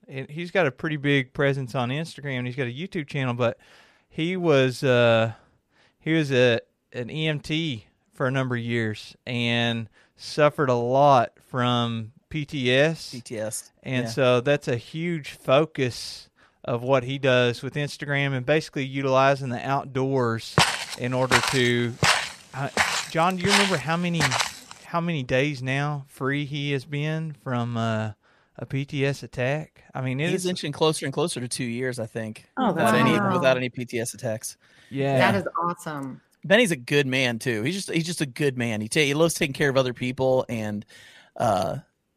he's got a pretty big presence on Instagram. And he's got a YouTube channel, but he was uh, he was a, an EMT for a number of years and suffered a lot from pts pts and yeah. so that's a huge focus of what he does with instagram and basically utilizing the outdoors in order to uh, john do you remember how many how many days now free he has been from uh a pts attack i mean he's is... inching closer and closer to two years i think oh, without, wow. any, without any pts attacks yeah that is awesome Benny's a good man too. He's just he's just a good man. He t- he loves taking care of other people, and uh,